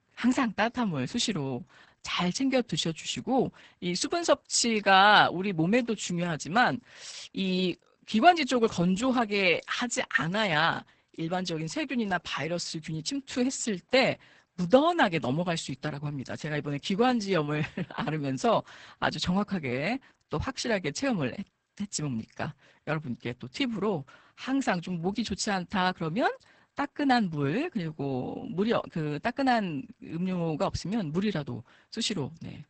항상 따뜻함을 수시로 잘 챙겨 드셔 주시고, 이 수분 섭취가 우리 몸에도 중요하지만, 이 기관지 쪽을 건조하게 하지 않아야, 일반적인 세균이나 바이러스 균이 침투했을 때 무던하게 넘어갈 수 있다라고 합니다 제가 이번에 기관지염을 앓으면서 아주 정확하게 또 확실하게 체험을 했, 했지 뭡니까 여러분께 또 팁으로 항상 좀 목이 좋지 않다 그러면 따끈한 물 그리고 물이 그~ 따끈한 음료가 없으면 물이라도 수시로 네,